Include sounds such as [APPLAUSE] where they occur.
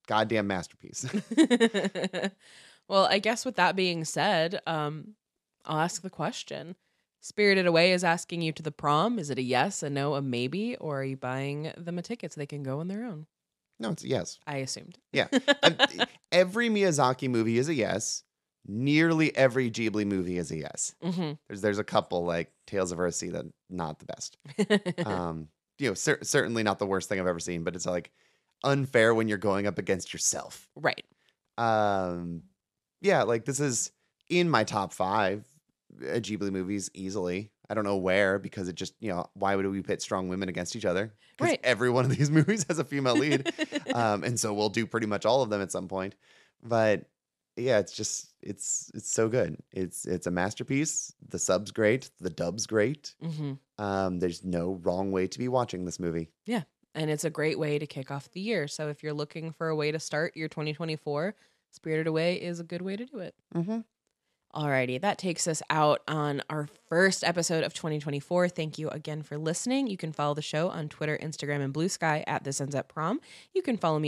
goddamn masterpiece. [LAUGHS] well, I guess with that being said, um, I'll ask the question: Spirited Away is asking you to the prom? Is it a yes, a no, a maybe, or are you buying them a ticket so they can go on their own? No, it's a yes. I assumed. Yeah, [LAUGHS] I, every Miyazaki movie is a yes nearly every ghibli movie is a yes mm-hmm. there's there's a couple like tales of rsi that not the best [LAUGHS] um, you know cer- certainly not the worst thing i've ever seen but it's like unfair when you're going up against yourself right Um, yeah like this is in my top five uh, ghibli movies easily i don't know where because it just you know why would we pit strong women against each other because right. every one of these movies has a female lead [LAUGHS] um, and so we'll do pretty much all of them at some point but yeah it's just it's it's so good it's it's a masterpiece the sub's great the dub's great mm-hmm. um, there's no wrong way to be watching this movie yeah and it's a great way to kick off the year so if you're looking for a way to start your 2024 spirited away is a good way to do it mm-hmm. all righty that takes us out on our first episode of 2024 thank you again for listening you can follow the show on twitter instagram and blue sky at this ends prom you can follow